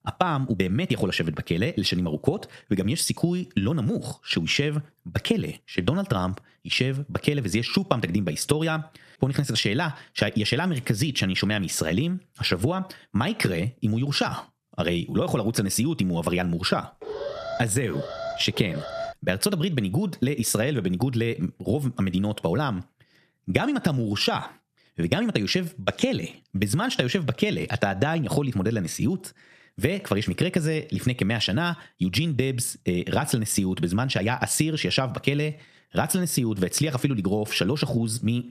הפעם הוא באמת יכול לשבת בכלא לשנים ארוכות, וגם יש סיכוי לא נמוך שהוא יישב בכלא, שדונלד טראמפ יישב בכלא, וזה יהיה שוב פעם תקדים בהיסטוריה. פה נכנסת השאלה, שהיא השאלה המרכזית שאני שומע מישראלים השבוע, מה יקרה אם הוא יורשע? הרי הוא לא יכול לרוץ לנשיאות אם הוא עבריין מורשע. אז זהו, שכן. בארצות הברית, בניגוד לישראל ובניגוד לרוב המדינות בעולם, גם אם אתה מורשע וגם אם אתה יושב בכלא, בזמן שאתה יושב בכלא אתה עדיין יכול להתמודד לנשיאות, וכבר יש מקרה כזה, לפני כמאה שנה יוג'ין דבס רץ לנשיאות בזמן שהיה אסיר שישב בכלא. רץ לנשיאות והצליח אפילו לגרוף 3%